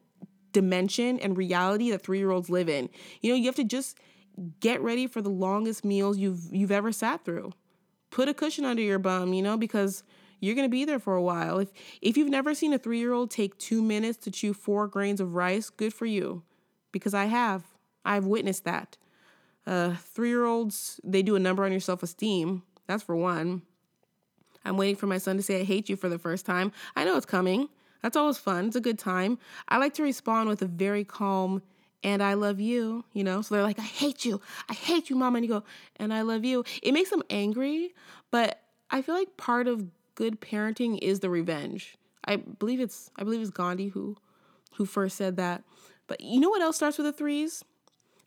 dimension and reality that 3-year-olds live in. You know, you have to just get ready for the longest meals you've you've ever sat through. Put a cushion under your bum, you know, because you're going to be there for a while. If if you've never seen a 3-year-old take 2 minutes to chew 4 grains of rice, good for you. Because I have I've witnessed that. Uh, three-year-olds, they do a number on your self-esteem. That's for one. I'm waiting for my son to say, I hate you for the first time. I know it's coming. That's always fun. It's a good time. I like to respond with a very calm, and I love you, you know? So they're like, I hate you. I hate you, mom. And you go, and I love you. It makes them angry, but I feel like part of good parenting is the revenge. I believe it's, I believe it's Gandhi who, who first said that. But you know what else starts with the threes?